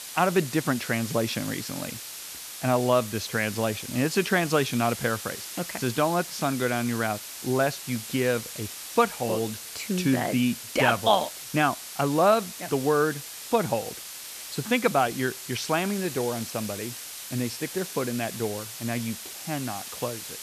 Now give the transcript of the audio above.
out of a different translation recently and I love this translation and it's a translation not a paraphrase okay it says don't let the sun go down in your wrath lest you give a foothold well, to, to the, the devil. devil now I love yep. the word foothold. So, think about it, you're, you're slamming the door on somebody and they stick their foot in that door, and now you cannot close it.